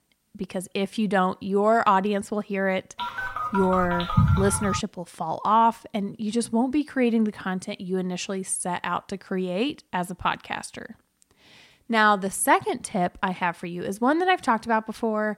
Because if you don't, your audience will hear it, your listenership will fall off, and you just won't be creating the content you initially set out to create as a podcaster. Now, the second tip I have for you is one that I've talked about before.